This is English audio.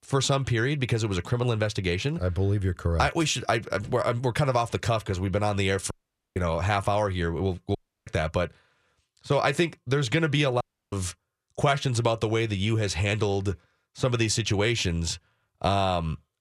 For some period, because it was a criminal investigation, I believe you're correct. I, we should. I, I, we're, I'm, we're kind of off the cuff because we've been on the air for you know a half hour here. We'll we'll check that. But so I think there's going to be a lot of questions about the way the U has handled some of these situations. Um,